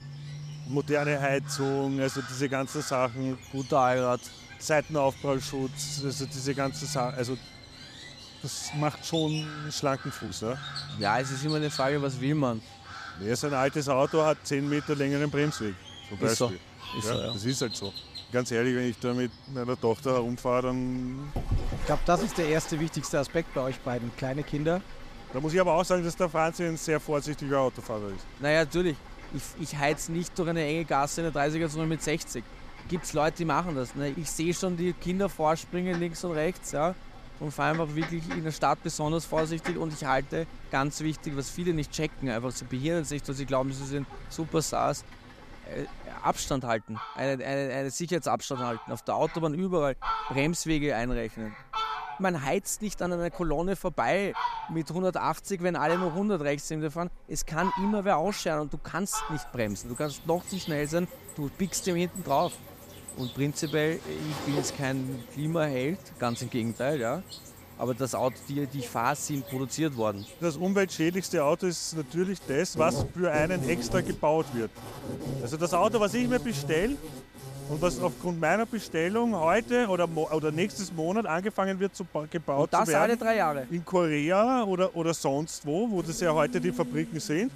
moderne Heizung, also diese ganzen Sachen. Guter Allrad, Seitenaufprallschutz, also diese ganzen Sachen. Also das macht schon einen schlanken Fuß, ne? Ja, es ist immer eine Frage, was will man? Ne, ist ein altes Auto, hat zehn Meter längeren Bremsweg. Zum Beispiel. Ist so. ja, ist so, ja. Ja. Das ist halt so. Ganz ehrlich, wenn ich da mit meiner Tochter herumfahre, dann. Ich glaube, das ist der erste wichtigste Aspekt bei euch beiden, kleine Kinder. Da muss ich aber auch sagen, dass der Franzi ein sehr vorsichtiger Autofahrer ist. Naja, natürlich. Ich, ich heiz nicht durch eine enge Gasse in der 30er, sondern mit 60. Gibt es Leute, die machen das. Ne? Ich sehe schon die Kinder vorspringen links und rechts, ja. Und allem einfach wirklich in der Stadt besonders vorsichtig. Und ich halte ganz wichtig, was viele nicht checken, einfach sie behirnen sich, weil sie glauben, sie sind super Superstars, äh, Abstand halten, eine, eine, eine Sicherheitsabstand halten. Auf der Autobahn überall Bremswege einrechnen. Man heizt nicht an einer Kolonne vorbei mit 180, wenn alle nur 100 rechts sind. Gefahren. Es kann immer wer ausscheren und du kannst nicht bremsen. Du kannst noch zu so schnell sein, du biegst dem hinten drauf. Und prinzipiell, ich bin jetzt kein Klimaheld, ganz im Gegenteil, ja. Aber das Auto, die, die ich fahre, sind produziert worden. Das umweltschädlichste Auto ist natürlich das, was für einen extra gebaut wird. Also das Auto, was ich mir bestelle und was aufgrund meiner Bestellung heute oder, oder nächstes Monat angefangen wird zu gebaut und das zu werden. alle drei Jahre. In Korea oder, oder sonst wo, wo das ja heute die Fabriken sind